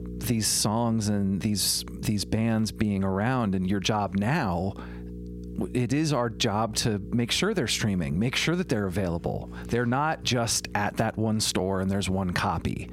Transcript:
these songs and these these bands being around, and your job now. It is our job to make sure they're streaming, make sure that they're available. They're not just at that one store and there's one copy.